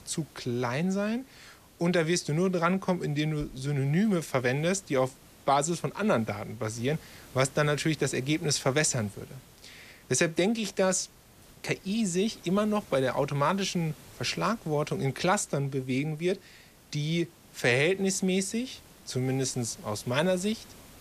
zu klein sein und da wirst du nur drankommen, indem du Synonyme verwendest, die auf Basis von anderen Daten basieren, was dann natürlich das Ergebnis verwässern würde. Deshalb denke ich, dass KI sich immer noch bei der automatischen Verschlagwortung in Clustern bewegen wird, die verhältnismäßig, zumindest aus meiner Sicht,